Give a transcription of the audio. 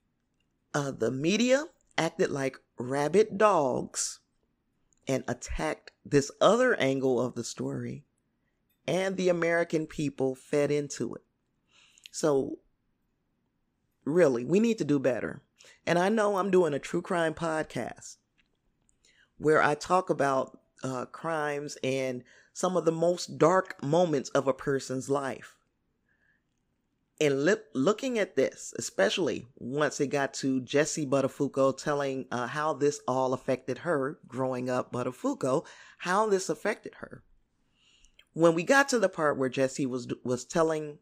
uh the media acted like rabbit dogs and attacked this other angle of the story and the American people fed into it. So, really, we need to do better. And I know I'm doing a true crime podcast where I talk about uh, crimes and some of the most dark moments of a person's life. And li- looking at this, especially once it got to Jesse Buttafuco telling uh, how this all affected her growing up, Buttafuoco, how this affected her. When we got to the part where Jesse was was telling